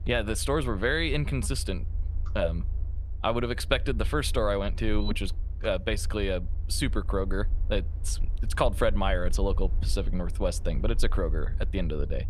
yeah the stores were very inconsistent um, i would have expected the first store i went to which was uh, basically a super Kroger. It's it's called Fred Meyer. It's a local Pacific Northwest thing, but it's a Kroger at the end of the day.